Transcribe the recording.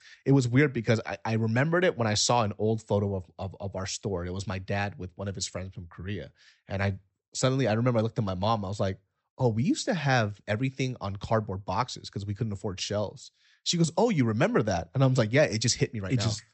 It was weird because I, I remembered it when I saw an old photo of, of of our store. It was my dad with one of his friends from Korea, and I suddenly I remember I looked at my mom. I was like. Oh, we used to have everything on cardboard boxes because we couldn't afford shelves. She goes, Oh, you remember that? And I'm like, yeah, it just hit me right it now. It just